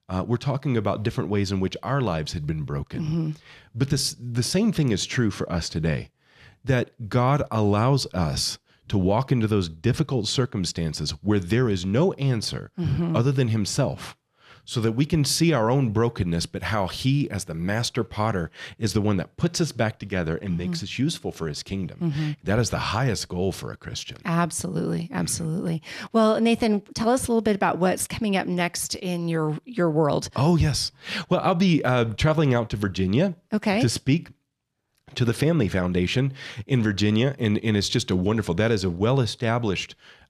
uh, we're talking about different ways in which our lives had been broken. Mm-hmm. But this the same thing is true for us today. That God allows us to walk into those difficult circumstances where there is no answer mm-hmm. other than himself so that we can see our own brokenness but how he as the master potter is the one that puts us back together and mm-hmm. makes us useful for his kingdom mm-hmm. that is the highest goal for a christian absolutely absolutely mm-hmm. well nathan tell us a little bit about what's coming up next in your your world oh yes well i'll be uh, traveling out to virginia okay. to speak To the Family Foundation in Virginia. And and it's just a wonderful, that is a well established.